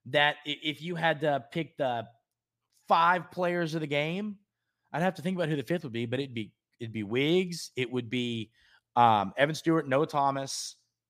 that if you had to pick the five players of the game, I'd have to think about who the fifth would be, but it'd be. It'd be Wigs. It would be um, Evan Stewart, Noah Thomas,